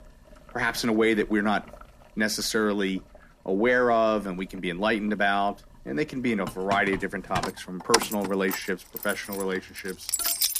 perhaps in a way that we're not necessarily aware of and we can be enlightened about. And they can be in a variety of different topics from personal relationships, professional relationships,